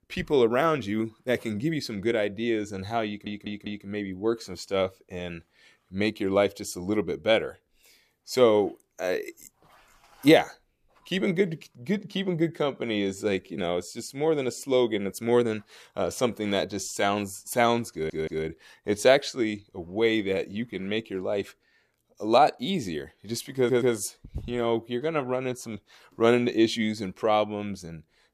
people around you that can give you some good ideas on how you can maybe work some stuff and make your life just a little bit better. So, uh, yeah. Keeping good, good keeping good company is like you know it's just more than a slogan. It's more than uh, something that just sounds sounds good. It's actually a way that you can make your life a lot easier. Just because you know you're gonna run into some run into issues and problems, and